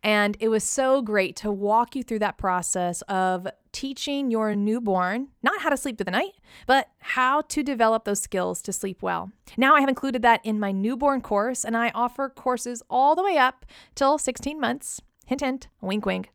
And it was so great to walk you through that process of teaching your newborn not how to sleep through the night, but how to develop those skills to sleep well. Now I have included that in my newborn course and I offer courses all the way up till 16 months hint hint wink wink